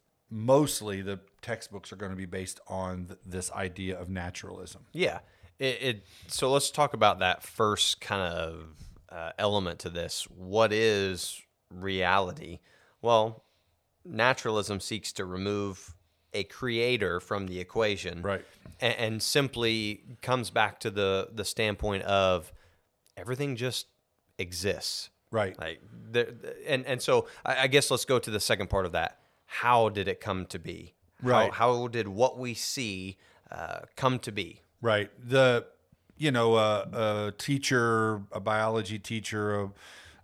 mostly the textbooks are going to be based on th- this idea of naturalism yeah it, it. so let's talk about that first kind of uh, element to this what is reality well naturalism seeks to remove a creator from the equation, right? And, and simply comes back to the the standpoint of everything just exists, right? Like, there, and and so I guess let's go to the second part of that. How did it come to be? How, right. How did what we see uh, come to be? Right. The you know uh, a teacher, a biology teacher, uh,